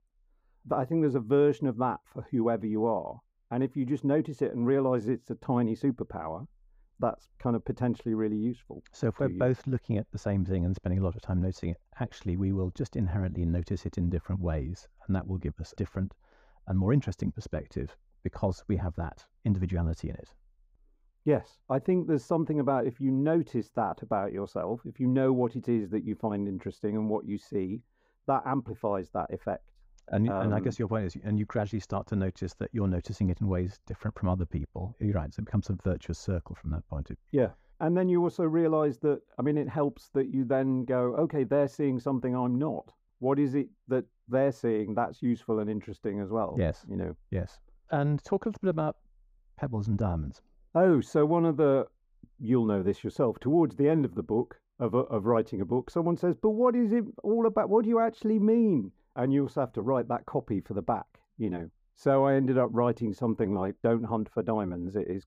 I think there's a version of that for whoever you are. And if you just notice it and realize it's a tiny superpower, that's kind of potentially really useful. So if we're you. both looking at the same thing and spending a lot of time noticing it, actually, we will just inherently notice it in different ways. And that will give us different and more interesting perspective because we have that individuality in it. Yes. I think there's something about if you notice that about yourself, if you know what it is that you find interesting and what you see, that amplifies that effect. And, um, and I guess your point is, and you gradually start to notice that you're noticing it in ways different from other people. You're right. So it becomes a virtuous circle from that point of view. Yeah. And then you also realize that, I mean, it helps that you then go, okay, they're seeing something I'm not. What is it that they're seeing that's useful and interesting as well? Yes. You know? Yes. And talk a little bit about pebbles and diamonds. Oh, so one of the, you'll know this yourself, towards the end of the book. Of, of writing a book, someone says, but what is it all about? What do you actually mean? And you also have to write that copy for the back, you know. So I ended up writing something like, don't hunt for diamonds, it is